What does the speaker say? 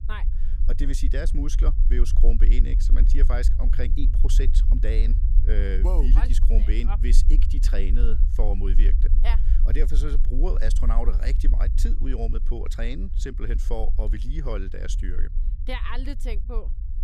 Nej. Og det vil sige, at deres muskler vil jo skrumpe ind, ikke? så man siger faktisk omkring 1% om dagen. Wow. vilde, de skulle skrumpe ind, hvis ikke de trænede for at modvirke det. Ja. Og derfor så bruger astronauter rigtig meget tid ude i rummet på at træne, simpelthen for at vedligeholde deres styrke. Det har jeg aldrig tænkt på.